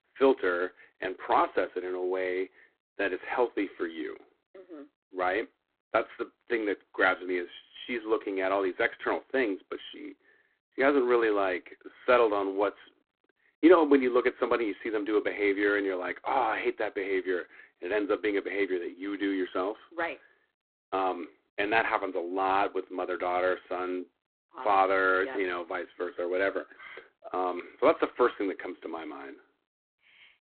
filter and process it in a way that is healthy for you mm-hmm. right that's the thing that grabs me is she's looking at all these external things but she she hasn't really like settled on what's you know when you look at somebody you see them do a behavior and you're like oh I hate that behavior and it ends up being a behavior that you do yourself right um and that happens a lot with mother daughter son uh, father yeah. you know vice versa or whatever um so that's the first thing that comes to my mind